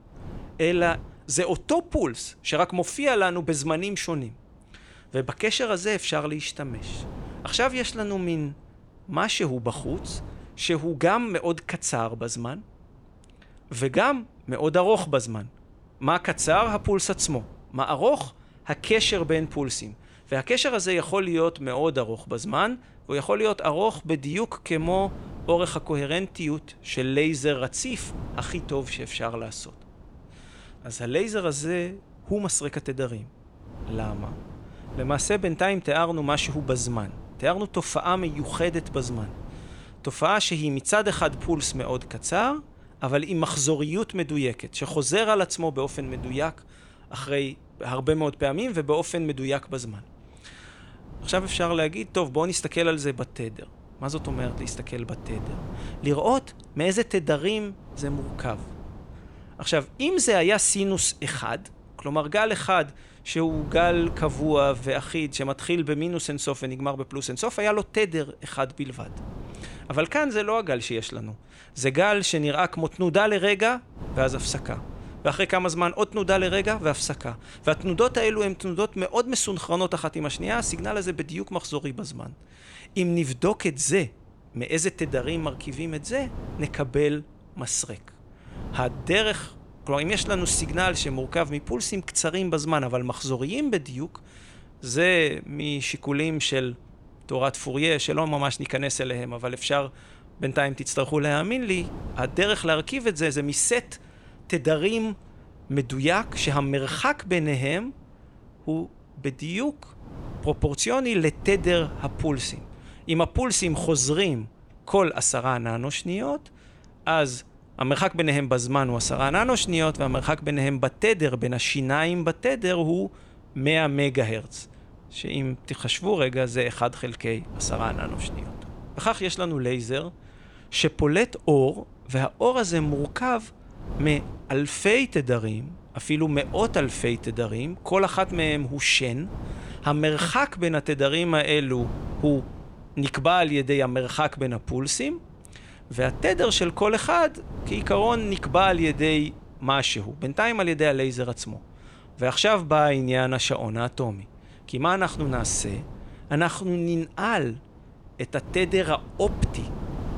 אלא... זה אותו פולס שרק מופיע לנו בזמנים שונים. ובקשר הזה אפשר להשתמש. עכשיו יש לנו מין משהו בחוץ, שהוא גם מאוד קצר בזמן, וגם מאוד ארוך בזמן. מה קצר? הפולס עצמו. מה ארוך? הקשר בין פולסים. והקשר הזה יכול להיות מאוד ארוך בזמן, והוא יכול להיות ארוך בדיוק כמו אורך הקוהרנטיות של לייזר רציף הכי טוב שאפשר לעשות. אז הלייזר הזה הוא מסרק התדרים. למה? למעשה בינתיים תיארנו משהו בזמן. תיארנו תופעה מיוחדת בזמן. תופעה שהיא מצד אחד פולס מאוד קצר, אבל עם מחזוריות מדויקת, שחוזר על עצמו באופן מדויק אחרי הרבה מאוד פעמים ובאופן מדויק בזמן. עכשיו אפשר להגיד, טוב, בואו נסתכל על זה בתדר. מה זאת אומרת להסתכל בתדר? לראות מאיזה תדרים זה מורכב. עכשיו, אם זה היה סינוס אחד, כלומר גל אחד שהוא גל קבוע ואחיד שמתחיל במינוס אינסוף ונגמר בפלוס אינסוף, היה לו תדר אחד בלבד. אבל כאן זה לא הגל שיש לנו. זה גל שנראה כמו תנודה לרגע ואז הפסקה. ואחרי כמה זמן עוד תנודה לרגע והפסקה. והתנודות האלו הן תנודות מאוד מסונכרנות אחת עם השנייה, הסיגנל הזה בדיוק מחזורי בזמן. אם נבדוק את זה, מאיזה תדרים מרכיבים את זה, נקבל מסרק. הדרך, כלומר, אם יש לנו סיגנל שמורכב מפולסים קצרים בזמן, אבל מחזוריים בדיוק, זה משיקולים של תורת פוריה, שלא ממש ניכנס אליהם, אבל אפשר, בינתיים תצטרכו להאמין לי, הדרך להרכיב את זה, זה מסט תדרים מדויק, שהמרחק ביניהם הוא בדיוק פרופורציוני לתדר הפולסים. אם הפולסים חוזרים כל עשרה שניות אז... המרחק ביניהם בזמן הוא 10 ננו שניות, והמרחק ביניהם בתדר, בין השיניים בתדר, הוא 100 מגה הרץ. שאם תחשבו רגע, זה 1 חלקי 10 ננו שניות. וכך יש לנו לייזר, שפולט אור, והאור הזה מורכב מאלפי תדרים, אפילו מאות אלפי תדרים, כל אחת מהם הוא שן. המרחק בין התדרים האלו הוא, נקבע על ידי המרחק בין הפולסים, והתדר של כל אחד, כעיקרון נקבע על ידי משהו, בינתיים על ידי הלייזר עצמו. ועכשיו בא העניין השעון האטומי. כי מה אנחנו נעשה? אנחנו ננעל את התדר האופטי,